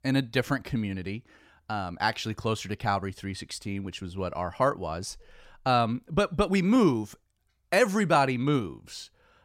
in a different community, um, actually closer to Calvary three sixteen, which was what our heart was. Um, but but we move. Everybody moves.